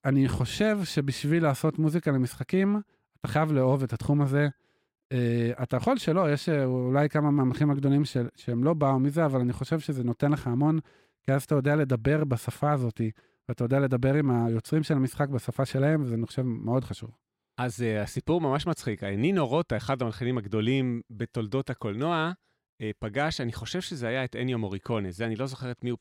אני חושב שבשביל לעשות מוזיקה למשחקים אתה חייב לאהוב את התחום הזה. Uh, אתה יכול שלא, יש uh, אולי כמה מהמנחים הגדולים של, שהם לא באו מזה, אבל אני חושב שזה נותן לך המון, כי אז אתה יודע לדבר בשפה הזאתי, ואתה יודע לדבר עם היוצרים של המשחק בשפה שלהם, וזה נחשב מאוד חשוב. אז uh, הסיפור ממש מצחיק. נינו רוטה, אחד המנחים הגדולים בתולדות הקולנוע, uh, פגש, אני חושב שזה היה את אניו מוריקוני, זה אני לא זוכר את מי הוא